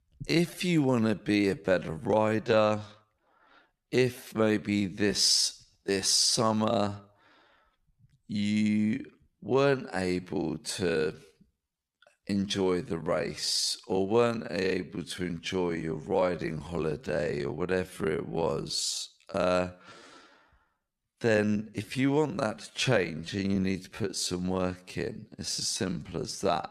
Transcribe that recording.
If you want to be a better rider, if maybe this this summer. You weren't able to enjoy the race, or weren't able to enjoy your riding holiday, or whatever it was. Uh, then, if you want that to change, and you need to put some work in, it's as simple as